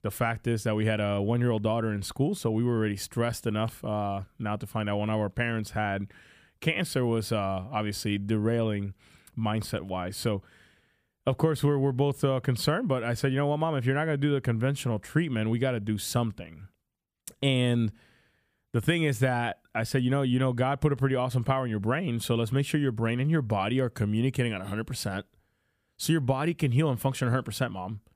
the fact is that we had a one year old daughter in school, so we were already stressed enough uh, now to find out one of our parents had cancer, was uh, obviously derailing mindset wise. So, of course, we're, we're both uh, concerned, but I said, you know what, mom, if you're not gonna do the conventional treatment, we gotta do something. And the thing is that I said, you know, you know, God put a pretty awesome power in your brain, so let's make sure your brain and your body are communicating at 100% so your body can heal and function at 100%, mom